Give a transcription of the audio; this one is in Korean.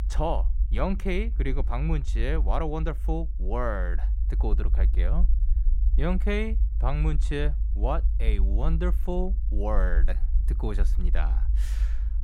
저, 0K, 그리고 박문치의 What a Wonderful World. 듣고 오도록 할게요. 영케이, 박문치의 What a Wonderful World 듣고 오셨습니다.